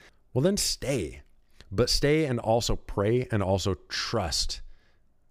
well then stay but stay and also pray and also trust